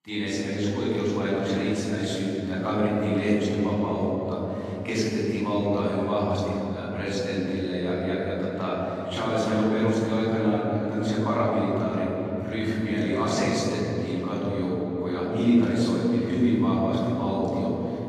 esimerkiksi oikeuslaitoksen itsenäisyyttä, kavennettiin lehdistön vapautta, keskitettiin valtaa hyvin vahvasti presidentille ja, ja, ja tota jo perusti aikanaan tämmöisiä paramilitaariryhmiä, eli aseistettiin katujoukkoja militarisoitiin hyvin vahvasti valtio.